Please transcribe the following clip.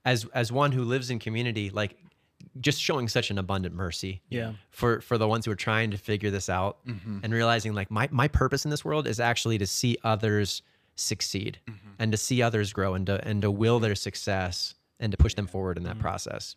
as as one who lives in community, like just showing such an abundant mercy yeah. for for the ones who are trying to figure this out mm-hmm. and realizing like my, my purpose in this world is actually to see others succeed mm-hmm. and to see others grow and to, and to will their success and to push yeah. them forward in that mm-hmm. process.